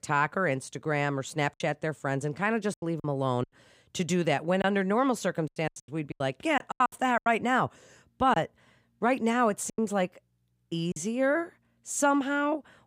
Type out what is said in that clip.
or Instagram or Snapchat their friends and kind of just leave them alone to do that. When under normal circumstances, we'd be like, get off that right now. But right now, it seems like easier somehow.